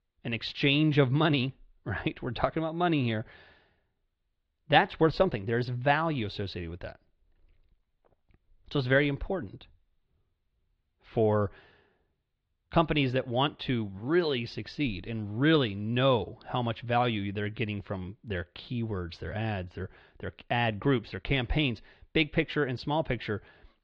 an exchange of money, right? We're talking about money here. That's worth something. There's value associated with that. So it's very important for companies that want to really succeed and really know how much value they're getting from their keywords, their ads, their their ad groups, their campaigns. Big picture and small picture